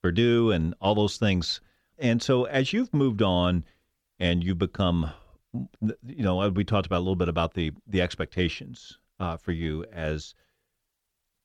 Purdue and all those things. And so, as you've moved on and you become, you know, we talked about a little bit about the, the expectations uh, for you as